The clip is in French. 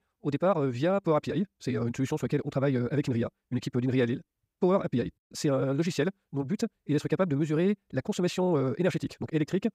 au départ via Power API. C'est une solution sur laquelle on travaille avec Inria, une équipe d'Inria à Lille. Power API, c'est un logiciel dont le but est d'être capable de mesurer la consommation énergétique, donc électrique,